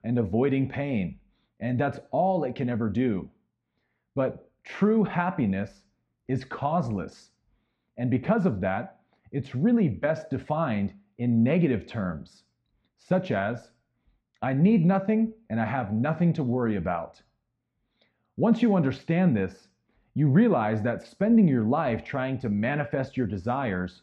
and avoiding pain, and that's all it can ever do. But true happiness is causeless, and because of that, it's really best defined in negative terms, such as I need nothing and I have nothing to worry about. Once you understand this, you realize that spending your life trying to manifest your desires